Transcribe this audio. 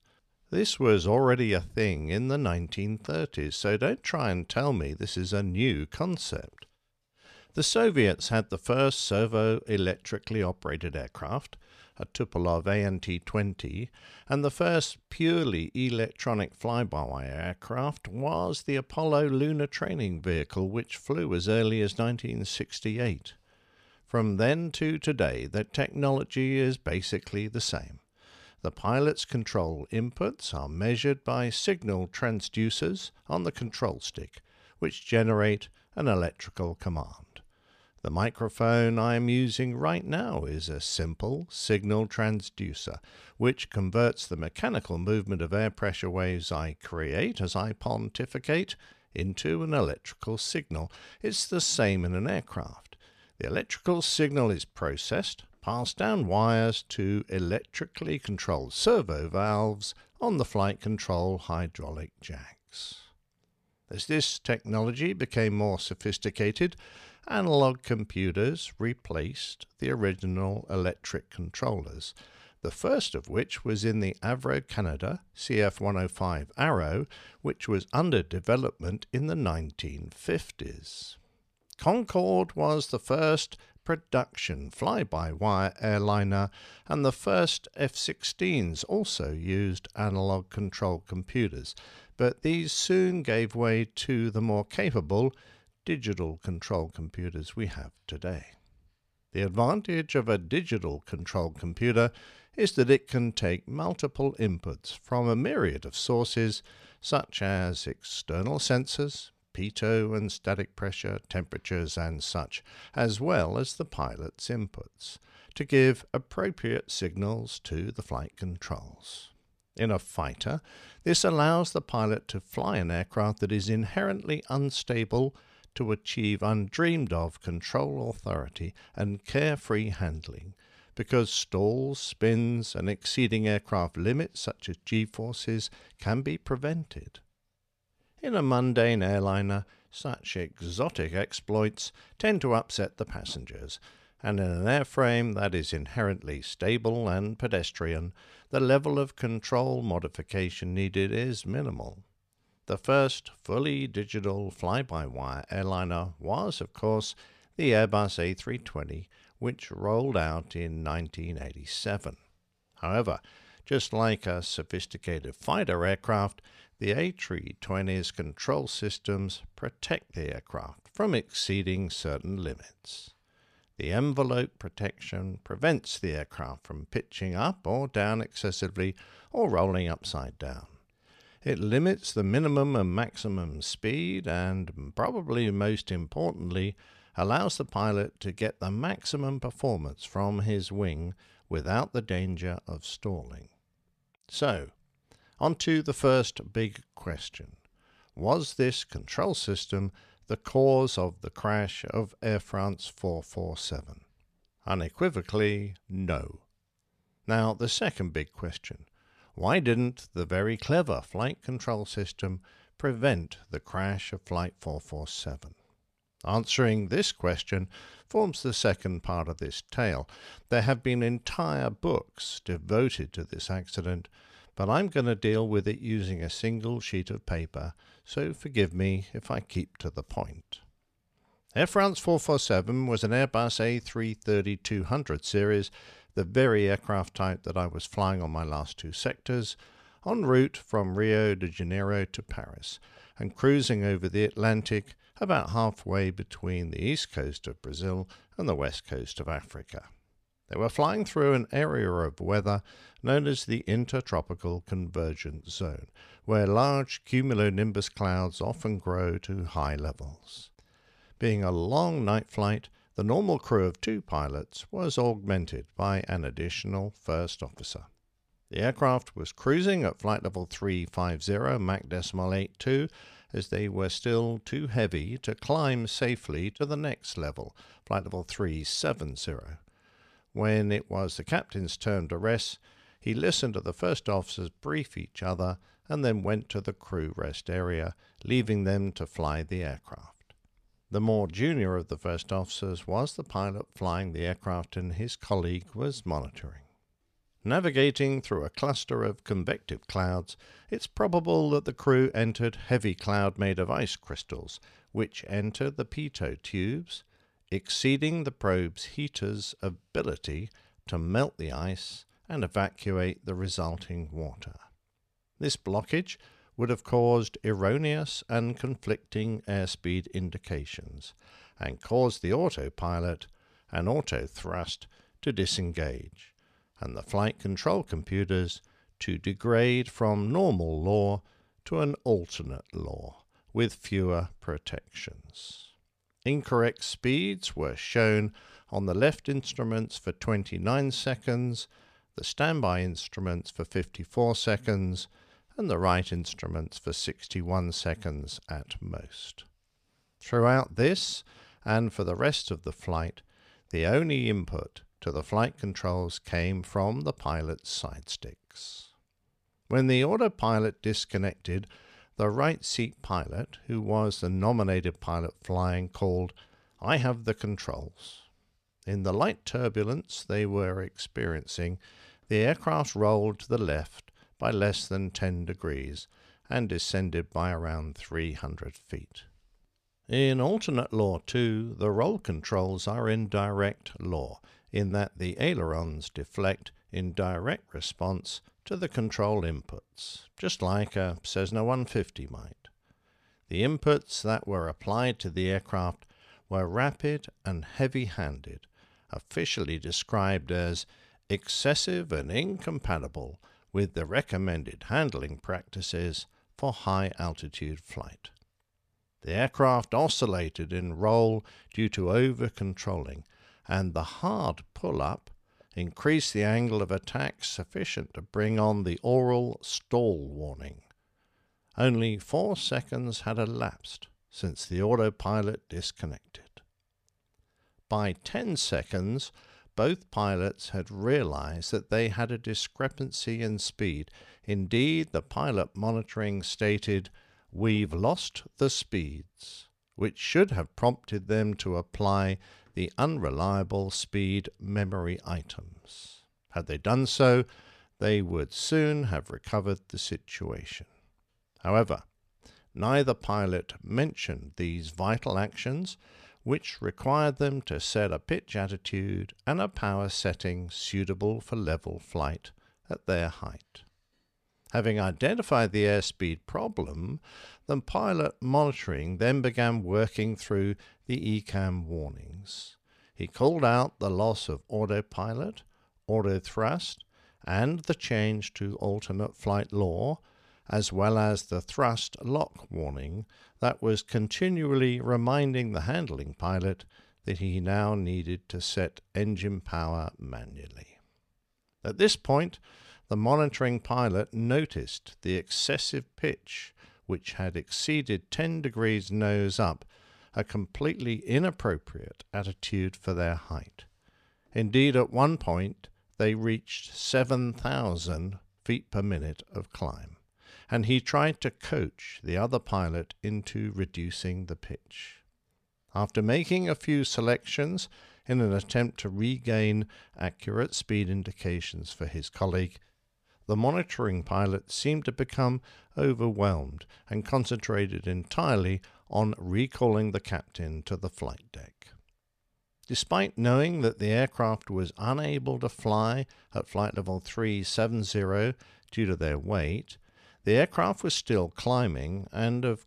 This was already a thing in the 1930s, so don't try and tell me this is a new concept the soviets had the first servo electrically operated aircraft a tupolev ant-20 and the first purely electronic fly-by-aircraft was the apollo lunar training vehicle which flew as early as 1968 from then to today the technology is basically the same the pilot's control inputs are measured by signal transducers on the control stick which generate an electrical command the microphone i am using right now is a simple signal transducer which converts the mechanical movement of air pressure waves i create as i pontificate into an electrical signal it's the same in an aircraft the electrical signal is processed passed down wires to electrically controlled servo valves on the flight control hydraulic jacks as this technology became more sophisticated, analog computers replaced the original electric controllers, the first of which was in the Avro Canada CF 105 Arrow, which was under development in the 1950s. Concorde was the first. Production fly by wire airliner and the first F 16s also used analog control computers, but these soon gave way to the more capable digital control computers we have today. The advantage of a digital control computer is that it can take multiple inputs from a myriad of sources, such as external sensors. And static pressure, temperatures, and such, as well as the pilot's inputs, to give appropriate signals to the flight controls. In a fighter, this allows the pilot to fly an aircraft that is inherently unstable to achieve undreamed of control authority and carefree handling, because stalls, spins, and exceeding aircraft limits, such as g-forces, can be prevented. In a mundane airliner, such exotic exploits tend to upset the passengers, and in an airframe that is inherently stable and pedestrian, the level of control modification needed is minimal. The first fully digital fly by wire airliner was, of course, the Airbus A320, which rolled out in 1987. However, just like a sophisticated fighter aircraft, the A320's control systems protect the aircraft from exceeding certain limits. The envelope protection prevents the aircraft from pitching up or down excessively or rolling upside down. It limits the minimum and maximum speed and, probably most importantly, allows the pilot to get the maximum performance from his wing without the danger of stalling. So, on to the first big question. Was this control system the cause of the crash of Air France 447? Unequivocally, no. Now, the second big question. Why didn't the very clever flight control system prevent the crash of Flight 447? Answering this question forms the second part of this tale. There have been entire books devoted to this accident. But I'm going to deal with it using a single sheet of paper, so forgive me if I keep to the point. Air France 447 was an Airbus A330 200 series, the very aircraft type that I was flying on my last two sectors, en route from Rio de Janeiro to Paris, and cruising over the Atlantic about halfway between the east coast of Brazil and the west coast of Africa. They were flying through an area of weather known as the intertropical convergence zone where large cumulonimbus clouds often grow to high levels. Being a long night flight, the normal crew of two pilots was augmented by an additional first officer. The aircraft was cruising at flight level 350, Mach decimal 8 82, as they were still too heavy to climb safely to the next level, flight level 370 when it was the captain's turn to rest he listened to the first officers brief each other and then went to the crew rest area leaving them to fly the aircraft the more junior of the first officers was the pilot flying the aircraft and his colleague was monitoring. navigating through a cluster of convective clouds it's probable that the crew entered heavy cloud made of ice crystals which entered the pitot tubes. Exceeding the probe's heater's ability to melt the ice and evacuate the resulting water. This blockage would have caused erroneous and conflicting airspeed indications and caused the autopilot and autothrust to disengage and the flight control computers to degrade from normal law to an alternate law with fewer protections. Incorrect speeds were shown on the left instruments for 29 seconds, the standby instruments for 54 seconds, and the right instruments for 61 seconds at most. Throughout this and for the rest of the flight, the only input to the flight controls came from the pilot's side sticks. When the autopilot disconnected, the right seat pilot, who was the nominated pilot flying, called, I have the controls. In the light turbulence they were experiencing, the aircraft rolled to the left by less than ten degrees and descended by around three hundred feet. In Alternate Law 2, the roll controls are in direct law, in that the ailerons deflect. In direct response to the control inputs, just like a Cessna 150 might. The inputs that were applied to the aircraft were rapid and heavy handed, officially described as excessive and incompatible with the recommended handling practices for high altitude flight. The aircraft oscillated in roll due to over controlling and the hard pull up. Increase the angle of attack sufficient to bring on the aural stall warning. Only four seconds had elapsed since the autopilot disconnected. By ten seconds, both pilots had realised that they had a discrepancy in speed. Indeed, the pilot monitoring stated, We've lost the speeds, which should have prompted them to apply the unreliable speed memory items had they done so they would soon have recovered the situation however neither pilot mentioned these vital actions which required them to set a pitch attitude and a power setting suitable for level flight at their height Having identified the airspeed problem, the pilot monitoring then began working through the ECAM warnings. He called out the loss of autopilot, auto thrust, and the change to alternate flight law, as well as the thrust lock warning that was continually reminding the handling pilot that he now needed to set engine power manually. At this point, the monitoring pilot noticed the excessive pitch, which had exceeded 10 degrees nose up, a completely inappropriate attitude for their height. Indeed, at one point they reached 7,000 feet per minute of climb, and he tried to coach the other pilot into reducing the pitch. After making a few selections in an attempt to regain accurate speed indications for his colleague, the monitoring pilot seemed to become overwhelmed and concentrated entirely on recalling the captain to the flight deck. Despite knowing that the aircraft was unable to fly at flight level 370 due to their weight, the aircraft was still climbing and, of